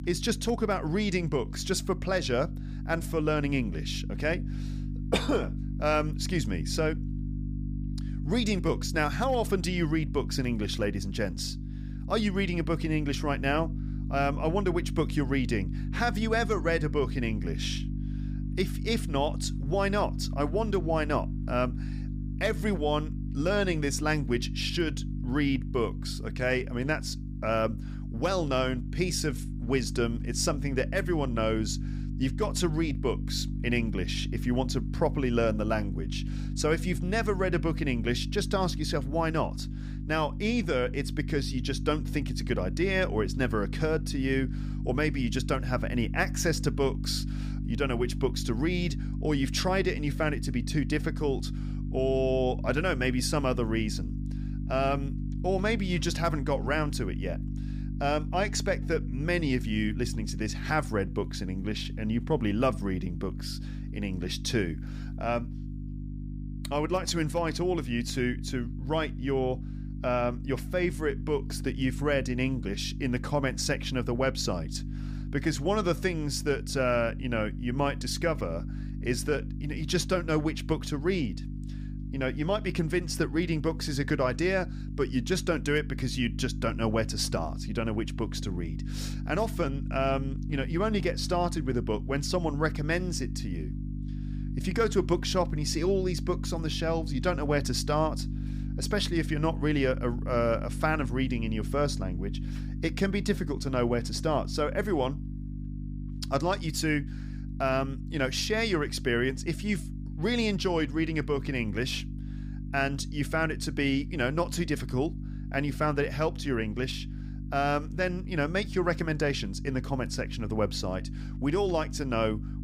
is just talk about reading books, just for pleasure and for learning English. Okay. um excuse me so reading books now how often do you read books in english ladies and gents are you reading a book in english right now um i wonder which book you're reading have you ever read a book in english if if not why not i wonder why not um, everyone learning this language should read books okay i mean that's um well known piece of wisdom it's something that everyone knows you've got to read books in english if you want to properly learn the language so if you've never read a book in english just ask yourself why not now either it's because you just don't think it's a good idea or it's never occurred to you or maybe you just don't have any access to books you don't know which books to read or you've tried it and you found it to be too difficult or i don't know maybe some other reason um, or maybe you just haven't got round to it yet um, I expect that many of you listening to this have read books in English and you probably love reading books in English too. Um, I would like to invite all of you to to write your, um, your favorite books that you've read in English in the comments section of the website because one of the things that uh, you know you might discover is that you, know, you just don't know which book to read. You know, you might be convinced that reading books is a good idea, but you just don't do it because you just don't know where to start. You don't know which books to read. And often, um, you know, you only get started with a book when someone recommends it to you. If you go to a bookshop and you see all these books on the shelves, you don't know where to start, especially if you're not really a, a, a fan of reading in your first language, it can be difficult to know where to start. So, everyone, I'd like you to. Um, you know, share your experience. If you've really enjoyed reading a book in English and you found it to be, you know, not too difficult and you found that it helped your English, um, then, you know, make your recommendations in the comment section of the website. We'd all like to know